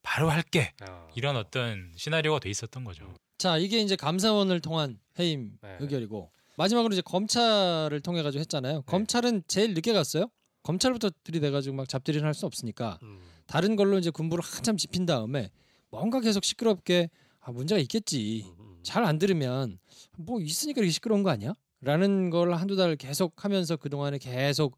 바로 할게 이런 어떤 시나리오가 돼 있었던 거죠 자 이게 이제 감사원을 통한 해임 네. 의결이고 마지막으로 이제 검찰을 통해 가지고 했잖아요 네. 검찰은 제일 늦게 갔어요 검찰부터 들이대 가지고 막 잡들이는 할수 없으니까 음. 다른 걸로 이제 군부를 한참 음. 짚힌 다음에 뭔가 계속 시끄럽게 아, 문제가 있겠지 음. 잘안 들으면 뭐 있으니까 이렇게 시끄러운 거 아니야라는 걸 한두 달 계속 하면서 그동안에 계속